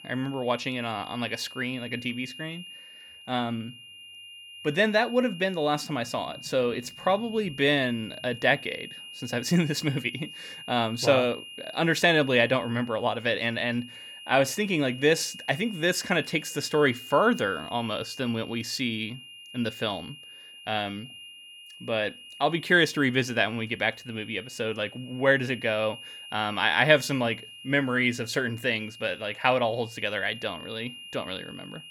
I remember watching it on, on like a screen like a TV screen um, but then that would have been the last time I saw it so it's probably been a decade since I've seen this movie um, so wow. understandably I don't remember a lot of it and and I was thinking like this I think this kind of takes the story further almost than what we see in the film um, but i'll be curious to revisit that when we get back to the movie episode like where does it go um, I, I have some like memories of certain things but like how it all holds together i don't really don't really remember